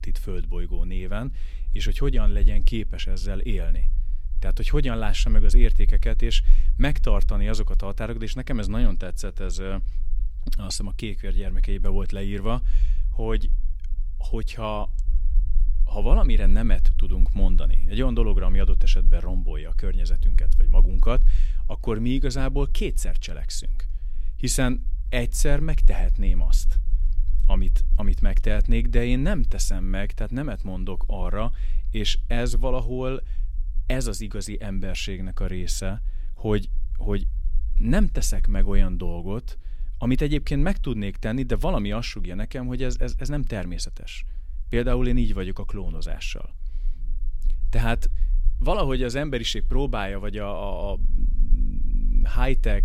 itt Földbolygó néven, és hogy hogyan legyen képes ezzel élni. Tehát, hogy hogyan lássa meg az értékeket, és megtartani azokat a határokat, és nekem ez nagyon tetszett, ez azt hiszem a kékvér gyermekeibe volt leírva, hogy hogyha ha valamire nemet tudunk mondani, egy olyan dologra, ami adott esetben rombolja a környezetünket vagy magunkat, akkor mi igazából kétszer cselekszünk. Hiszen egyszer megtehetném azt, amit, amit megtehetnék, de én nem teszem meg, tehát nemet mondok arra, és ez valahol ez az igazi emberségnek a része, hogy, hogy, nem teszek meg olyan dolgot, amit egyébként meg tudnék tenni, de valami assugja nekem, hogy ez, ez, ez, nem természetes. Például én így vagyok a klónozással. Tehát valahogy az emberiség próbálja, vagy a, a